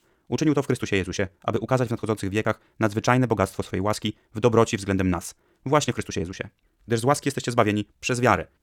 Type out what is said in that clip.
Uczynił to w Chrystusie Jezusie, aby ukazać w nadchodzących wiekach nadzwyczajne bogactwo swojej łaski w dobroci względem nas, właśnie w Chrystusie Jezusie. Gdyż z łaski jesteście zbawieni przez wiarę.